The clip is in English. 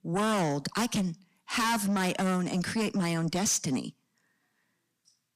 world. I can have my own and create my own destiny.